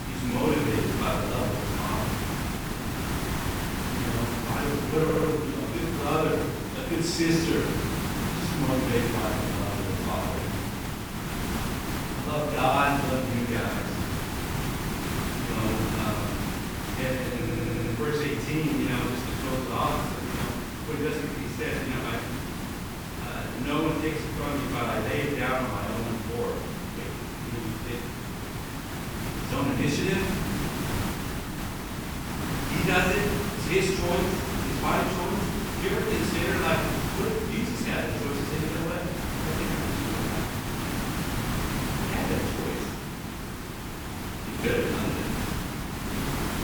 he's motivated by the love of the father you know why do what are, you know, a good brother a good sister, they're just motivated by the love of the father. Amen. I love God, love you guys. You know, um, and in verse eighteen, you know, just to close it off, it says, you know, what he does, he, he says, you know, I uh, no one takes it from me, but I lay it down on my own accord. Wait, you mean he take his own initiative? He does it. It's his choice. It's by choice. Do you ever consider like? What if Jesus had the choice to say, "You know what? Okay, I think I'm just going to go back." He had that choice. He could have done it.